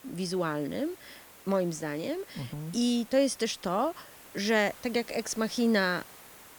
wizualnym, moim zdaniem. Uh-huh. I to jest też to, że tak jak ex machina